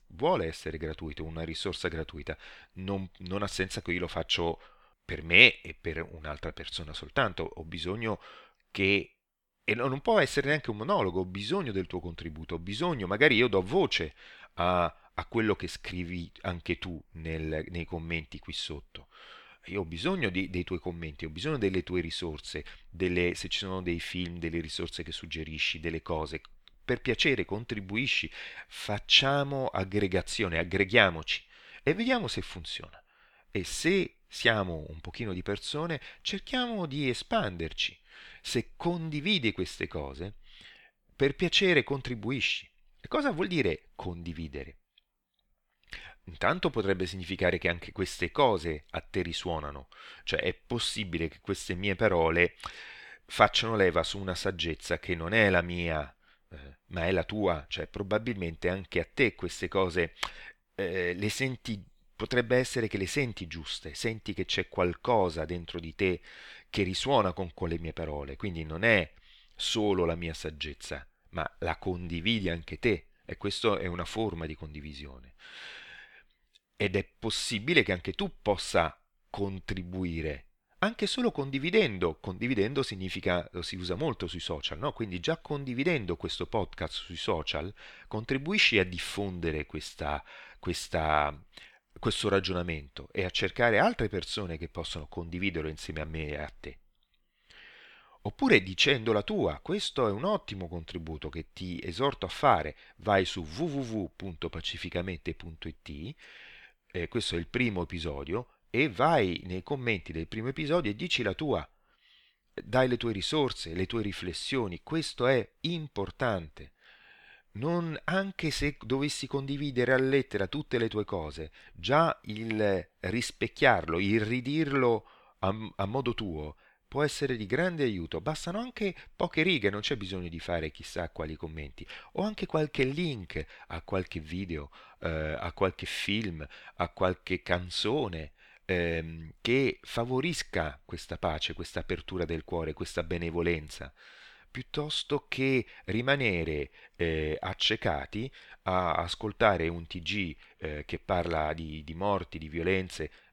vuole essere gratuito, una risorsa gratuita, non, non ha senso che io lo faccio per me e per un'altra persona soltanto, ho bisogno che, e non può essere neanche un monologo, ho bisogno del tuo contributo, ho bisogno, magari io do voce a, a quello che scrivi anche tu nel, nei commenti qui sotto, io ho bisogno di, dei tuoi commenti, ho bisogno delle tue risorse, delle, se ci sono dei film, delle risorse che suggerisci, delle cose. Per piacere contribuisci, facciamo aggregazione, aggreghiamoci e vediamo se funziona. E se siamo un pochino di persone, cerchiamo di espanderci. Se condividi queste cose, per piacere contribuisci. E cosa vuol dire condividere? Intanto potrebbe significare che anche queste cose a te risuonano, cioè è possibile che queste mie parole facciano leva su una saggezza che non è la mia, eh, ma è la tua, cioè probabilmente anche a te queste cose eh, le senti, potrebbe essere che le senti giuste, senti che c'è qualcosa dentro di te che risuona con quelle mie parole, quindi non è solo la mia saggezza, ma la condividi anche te, e questa è una forma di condivisione ed è possibile che anche tu possa contribuire anche solo condividendo condividendo significa lo si usa molto sui social no quindi già condividendo questo podcast sui social contribuisci a diffondere questa, questa, questo ragionamento e a cercare altre persone che possono condividerlo insieme a me e a te oppure dicendo la tua questo è un ottimo contributo che ti esorto a fare vai su www.pacificamente.it eh, questo è il primo episodio e vai nei commenti del primo episodio e dici la tua dai le tue risorse, le tue riflessioni questo è importante non anche se dovessi condividere a lettera tutte le tue cose già il rispecchiarlo, il ridirlo a, a modo tuo può essere di grande aiuto, bastano anche poche righe, non c'è bisogno di fare chissà quali commenti o anche qualche link a qualche video, eh, a qualche film, a qualche canzone eh, che favorisca questa pace, questa apertura del cuore, questa benevolenza. Piuttosto che rimanere eh, accecati a ascoltare un TG eh, che parla di, di morti, di violenze.